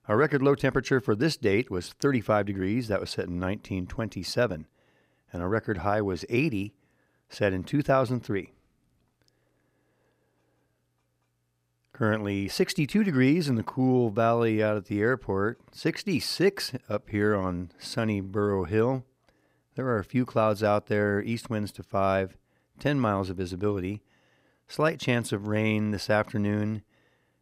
our record low temperature for this date was 35 degrees that was set in 1927 and our record high was 80 set in 2003 Currently 62 degrees in the cool valley out at the airport. 66 up here on sunny Borough Hill. There are a few clouds out there. East winds to five, 10 miles of visibility. Slight chance of rain this afternoon,